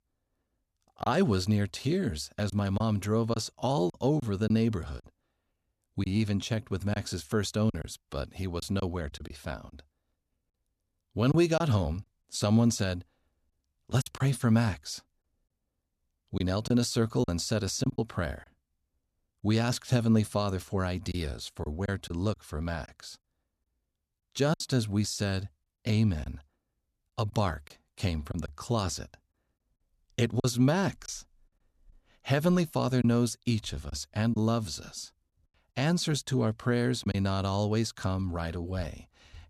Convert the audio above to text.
I was near tears as my mom drove us all over the neighborhood. We even checked with Max's first owners, but he was nowhere to be found. When we got home, someone said, Let's pray for Max. We knelt in a circle and said a simple prayer. We asked Heavenly Father for ideas for where to look for Max. Just as we said, Amen, a bark came from the closet. It was Max! Heavenly Father knows each of us and loves us. Answers to our prayers may not always come right away,